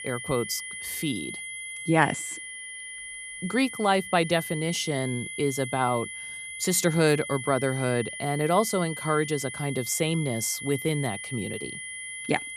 air quotes feed. Yes. Greek life, by definition, is about. Sisterhood or brotherhood. And it also encourages a kind of sameness within that community. Yeah.